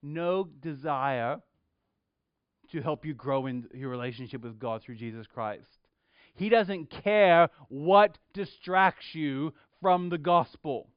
no desire to help you grow in your relationship with God through Jesus Christ, he doesn't care what distracts you from the gospel.